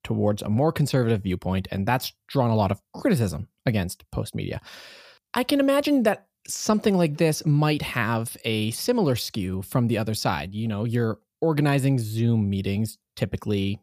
Towards a more conservative viewpoint, and that's drawn a lot of criticism against post media. I can imagine that something like this might have a similar skew from the other side. You know, you're organizing Zoom meetings typically